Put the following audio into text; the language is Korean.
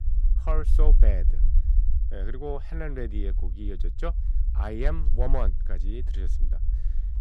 h u r So Bad. 예, 그리고 헬렌 레디의 곡이 이어졌죠. I Am Woman까지 들으셨습니다.